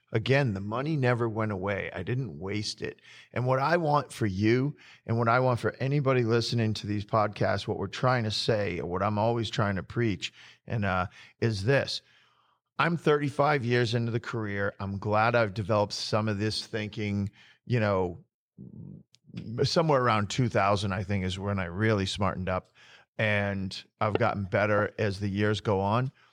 Again, the money never went away. I didn't waste it. And what I want for you and what I want for anybody listening to these podcasts, what we're trying to say or what I'm always trying to preach, and, uh, is this I'm 35 years into the career. I'm glad I've developed some of this thinking, you know. Somewhere around 2000, I think, is when I really smartened up and I've gotten better as the years go on.